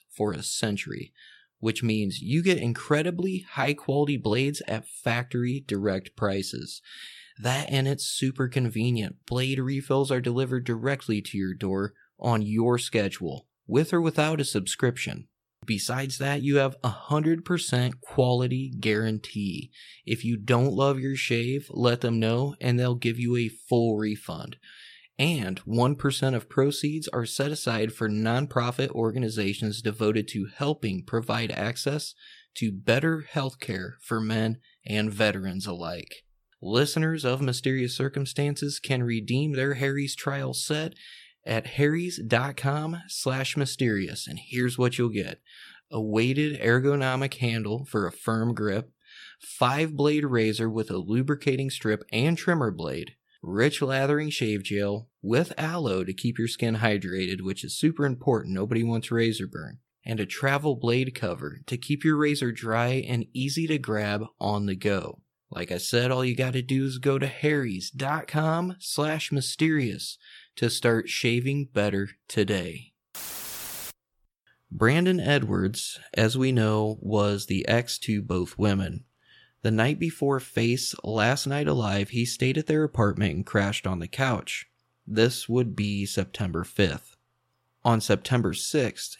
for a century. Which means you get incredibly high quality blades at factory direct prices. That and it's super convenient. Blade refills are delivered directly to your door on your schedule, with or without a subscription. Besides that, you have a 100% quality guarantee. If you don't love your shave, let them know and they'll give you a full refund. And 1% of proceeds are set aside for nonprofit organizations devoted to helping provide access to better health care for men and veterans alike. Listeners of Mysterious Circumstances can redeem their Harry's trial set at harrys.com slash mysterious. And here's what you'll get. A weighted ergonomic handle for a firm grip, five blade razor with a lubricating strip and trimmer blade, Rich lathering shave gel with aloe to keep your skin hydrated, which is super important. Nobody wants razor burn, and a travel blade cover to keep your razor dry and easy to grab on the go. Like I said, all you gotta do is go to Harrys.com/mysterious to start shaving better today. Brandon Edwards, as we know, was the ex to both women. The night before Faith's last night alive, he stayed at their apartment and crashed on the couch. This would be September 5th. On September 6th,